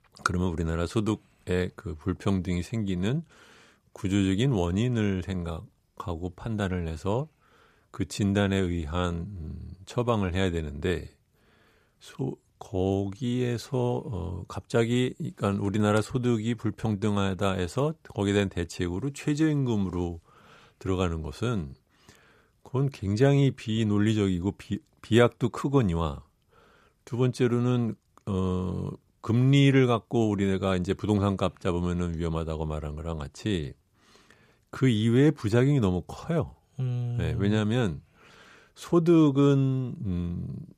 그러면 우리나라 소득의 그 불평등이 생기는 구조적인 원인을 생각하고 판단을 해서 그 진단에 의한 처방을 해야 되는데 소. 거기에서 어~ 갑자기 그니까 우리나라 소득이 불평등하다 해서 거기에 대한 대책으로 최저임금으로 들어가는 것은 그건 굉장히 비논리적이고 비약도 크거니와 두 번째로는 어~ 금리를 갖고 우리가이제 부동산값 잡으면은 위험하다고 말한 거랑 같이 그이외에 부작용이 너무 커요 네. 왜냐하면 소득은 음~